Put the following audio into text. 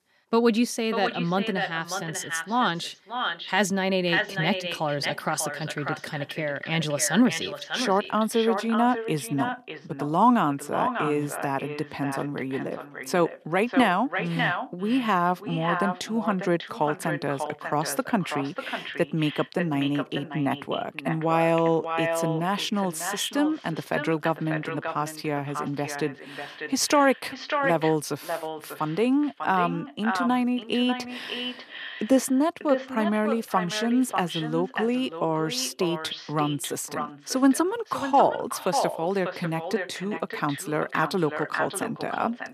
But would you say that a month and a half since its launch has 988 connected callers across the country to the kind of care Angela's son received? Short answer, Regina, is no. But the long answer is mm. that it depends on where you live. So, right now, mm. we have more than 200 call centers across the country that make up the 988 network. And while it's a national system, and the federal government in the past year has invested historic levels of funding um, into 988. This network primarily functions as a locally or state run system. So, when someone calls, first of all, they're connected to a counselor at a local call center